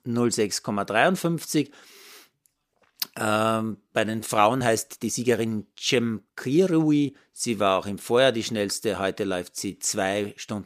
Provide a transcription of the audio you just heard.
Bei den Frauen heißt die Siegerin Cem Kirui, sie war auch im Vorjahr die Schnellste, heute läuft sie 2